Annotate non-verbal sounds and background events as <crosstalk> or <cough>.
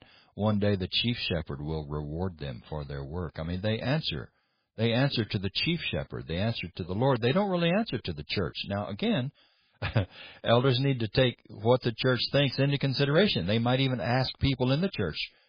one day the chief shepherd will reward them for their work? I mean, they answer. They answer to the chief shepherd. They answer to the Lord. They don't really answer to the church. Now, again, <laughs> elders need to take what the church thinks into consideration. They might even ask people in the church.